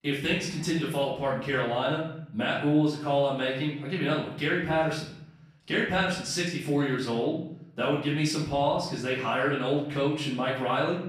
if things continue to fall apart in carolina matt rule is a call i'm making i'll give you another one gary patterson gary patterson 64 years old that would give me some pause because they hired an old coach in mike riley